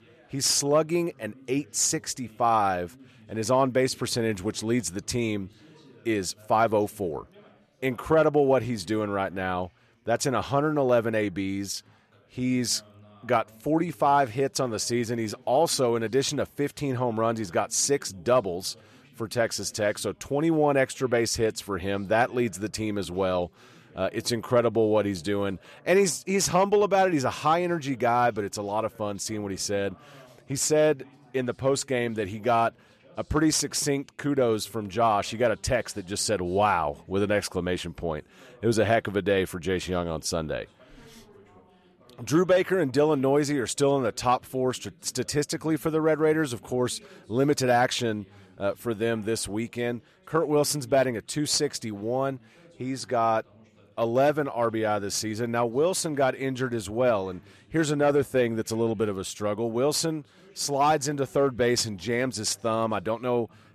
He's slugging an 8.65 and his on base percentage, which leads the team is 504 incredible what he's doing right now that's in 111 abs he's got 45 hits on the season he's also in addition to 15 home runs he's got six doubles for texas tech so 21 extra base hits for him that leads the team as well uh, it's incredible what he's doing and he's he's humble about it he's a high energy guy but it's a lot of fun seeing what he said he said in the post game that he got a pretty succinct kudos from josh he got a text that just said wow with an exclamation point it was a heck of a day for jace young on sunday drew baker and dylan noisy are still in the top four st- statistically for the red raiders of course limited action uh, for them this weekend kurt wilson's batting a 261 he's got 11 RBI this season. Now, Wilson got injured as well. And here's another thing that's a little bit of a struggle. Wilson slides into third base and jams his thumb. I don't know